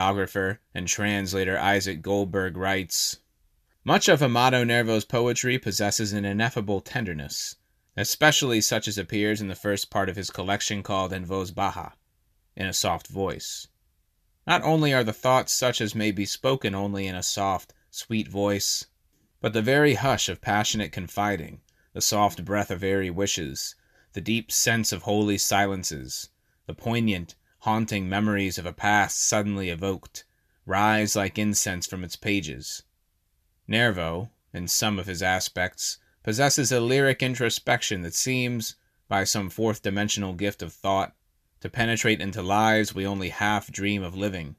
and translator Isaac Goldberg writes Much of Amado Nervo's poetry possesses an ineffable tenderness, especially such as appears in the first part of his collection called Envos Baja, in a soft voice. Not only are the thoughts such as may be spoken only in a soft, sweet voice, but the very hush of passionate confiding, the soft breath of airy wishes, the deep sense of holy silences, the poignant, Haunting memories of a past suddenly evoked rise like incense from its pages. Nervo, in some of his aspects, possesses a lyric introspection that seems, by some fourth dimensional gift of thought, to penetrate into lives we only half dream of living.